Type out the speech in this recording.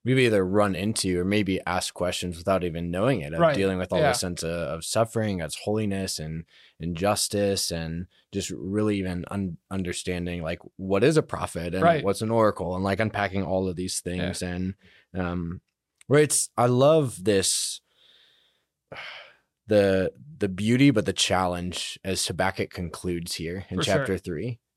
we've either run into or maybe ask questions without even knowing it. Of right. Dealing with all yeah. the sense of, of suffering as holiness and injustice and, and just really even un- understanding like what is a prophet and right. what's an oracle and like unpacking all of these things. Yeah. And, um, Right, it's, I love this. The the beauty but the challenge as it concludes here in For chapter sure. 3.